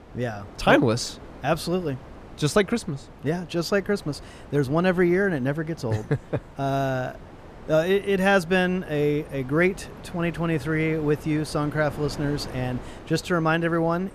yeah timeless oh, absolutely just like christmas yeah just like christmas there's one every year and it never gets old uh, uh, it, it has been a, a great 2023 with you songcraft listeners and just to remind everyone